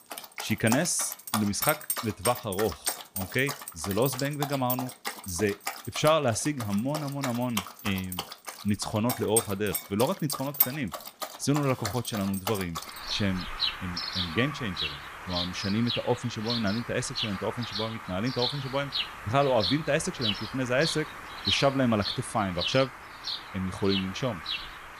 שייכנס למשחק לטווח ארוך, אוקיי? זה לא זבנג וגמרנו, זה אפשר להשיג המון המון המון אה, ניצחונות לאורך הדרך, ולא רק ניצחונות קטנים, עשינו ללקוחות שלנו דברים שהם גיים צ'יינג'רים, כלומר הם משנים את האופן שבו הם מנהלים את העסק שלהם, את האופן שבו הם מתנהלים את האופן שבו הם בכלל אוהבים את העסק שלהם, כי לפני זה העסק, ישב להם על הכתפיים, ועכשיו הם יכולים לנשום,